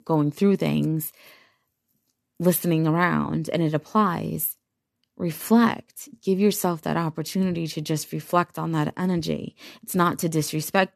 going through things listening around and it applies, reflect give yourself that opportunity to just reflect on that energy it's not to disrespect